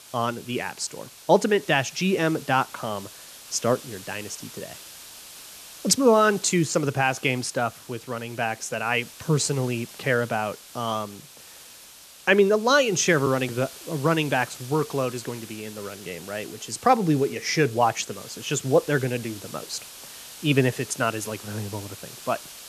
on the app store ultimate-gm.com start your dynasty today let's move on to some of the past game stuff with running backs that i personally care about um... I mean, the lion's share of a running back's workload is going to be in the run game, right? Which is probably what you should watch the most. It's just what they're going to do the most, even if it's not as like valuable of a thing. But